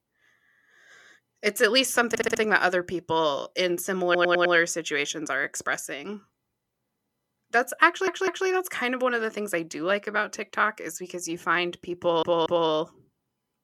It's at least something that other people in similar situations are expressing. That's actually, that's kind of one of the things I do like about TikTok is because you find people